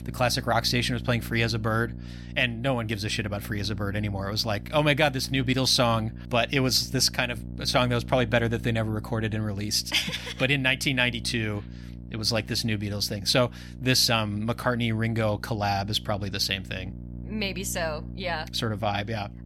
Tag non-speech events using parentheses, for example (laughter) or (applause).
the classic rock station was playing Free as a Bird. And no one gives a shit about Free as a Bird anymore. It was like, oh my God, this new Beatles song. But it was this kind of song that was probably better that they never recorded and released. (laughs) but in 1992, it was like this new Beatles thing. So this um, McCartney Ringo collab is probably the same thing maybe so yeah sort of vibe yeah